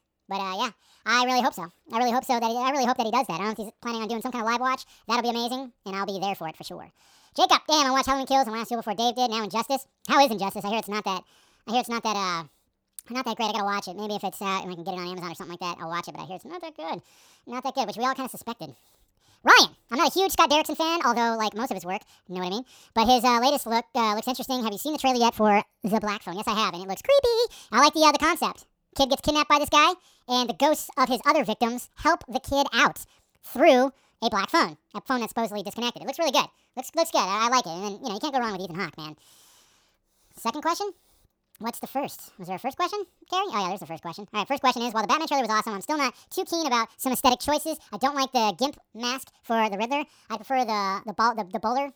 But uh yeah. I really hope so. I really hope so that he I really hope that he does that. I don't know if he's planning on doing some kind of live watch. That'll be amazing and I'll be there for it for sure. Jacob, damn, I watched Halloween Kills and Last Duel before Dave did. Now Injustice. How is Injustice? I hear it's not that I hear it's not that uh not that great. I gotta watch it. Maybe if it's out and I can get it on Amazon or something like that, I'll watch it. But I hear it's not that good. Not that good, which we all kind of suspected. Ryan, I'm not a huge Scott Derrickson fan, although like most of his work, you know what I mean. But his uh, latest look uh, looks interesting. Have you seen the trailer yet for the Black Phone? Yes, I have, and it looks creepy. I like the uh, the concept. Kid gets kidnapped by this guy. And the ghosts of his other victims help the kid out through a black phone. A phone that's supposedly disconnected. It looks really good. Looks looks good. I, I like it. And then, you know, you can't go wrong with Ethan Hawk, man. Second question. What's the first? Was there a first question? Carrie? Oh, yeah, there's the first question. All right, first question is While the Batman trailer was awesome, I'm still not too keen about some aesthetic choices. I don't like the GIMP mask for the Riddler. I'd prefer the the ball the, the bowler